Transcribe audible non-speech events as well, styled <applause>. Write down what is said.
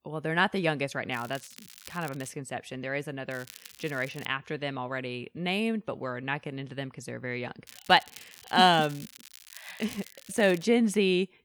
well, they're not the youngest right now. That's kind of a misconception. There is another generation after them already named, but we're not getting into them because they're very young. But um <laughs> so Gen Z,